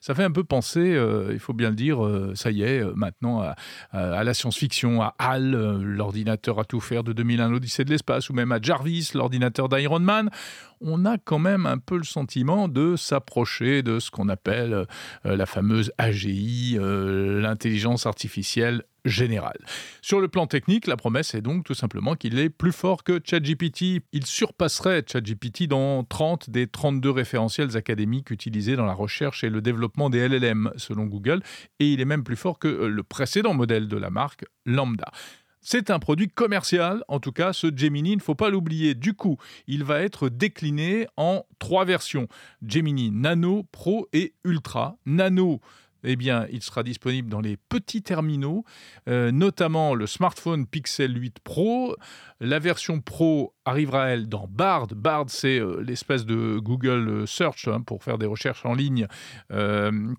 Ça fait un peu penser, euh, il faut bien le dire, euh, ça y est, euh, maintenant, à, à, à la science-fiction, à HAL, euh, l'ordinateur à tout faire de 2001, l'Odyssée de l'espace, ou même à Jarvis, l'ordinateur d'Iron Man, on a quand même un peu le sentiment de s'approcher de ce qu'on appelle la fameuse AGI, l'intelligence artificielle générale. Sur le plan technique, la promesse est donc tout simplement qu'il est plus fort que ChatGPT. Il surpasserait ChatGPT dans 30 des 32 référentiels académiques utilisés dans la recherche et le développement des LLM, selon Google, et il est même plus fort que le précédent modèle de la marque, Lambda. C'est un produit commercial, en tout cas, ce Gemini, il ne faut pas l'oublier. Du coup, il va être décliné en trois versions, Gemini Nano, Pro et Ultra. Nano, eh bien, il sera disponible dans les petits terminaux, euh, notamment le smartphone Pixel 8 Pro, la version Pro arrivera, elle, dans Bard. Bard, c'est euh, l'espèce de Google euh, Search hein, pour faire des recherches en ligne euh,